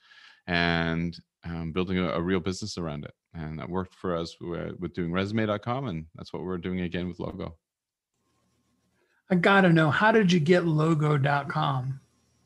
and um, building a, a real business around it. And that worked for us with doing resume.com. And that's what we're doing again with Logo. I got to know how did you get Logo.com?